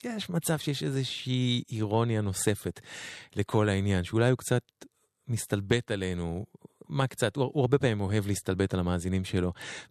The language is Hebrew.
יש מצב שיש איזושהי אירוניה נוספת לכל העניין, שאולי הוא קצת מסתלבט עלינו. מה קצת, הוא, הוא הרבה פעמים אוהב להסתלבט על המאזינים שלו,